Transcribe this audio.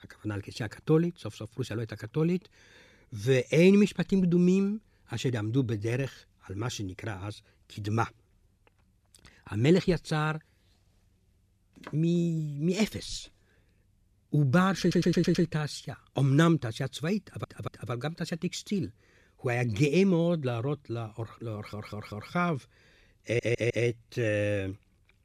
על קצייה קתולית, סוף סוף פרוסיה לא הייתה קתולית, ואין משפטים קדומים אשר עמדו בדרך על מה שנקרא אז קדמה. המלך יצר מאפס מ- הוא בר של תעשייה, אמנם תעשייה צבאית, אבל גם תעשייה טקסטיל. הוא היה גאה מאוד להראות לאורחיו את